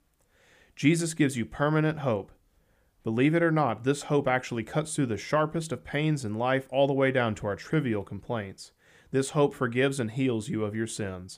Jesus gives you permanent hope. Believe it or not, this hope actually cuts through the sharpest of pains in life, all the way down to our trivial complaints. This hope forgives and heals you of your sins.